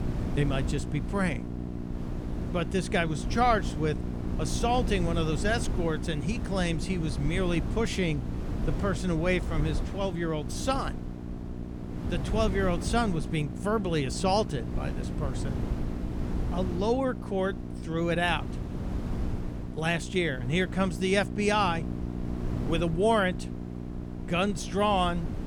they might just be praying but this guy was charged with. Assaulting one of those escorts, and he claims he was merely pushing the person away from his 12 year old son. The 12 year old son was being verbally assaulted by this person. A lower court threw it out last year, and here comes the FBI with a warrant, guns drawn,